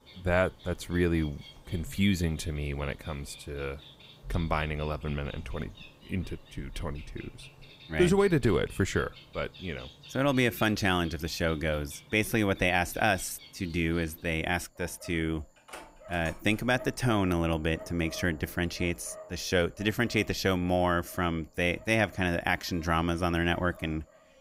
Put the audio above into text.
that that's really confusing to me when it comes to combining 11 minute and 20 into 222s Right. There's a way to do it for sure, but you know. So it'll be a fun challenge if the show goes. Basically, what they asked us to do is they asked us to uh, think about the tone a little bit to make sure it differentiates the show to differentiate the show more from they. They have kind of the action dramas on their network, and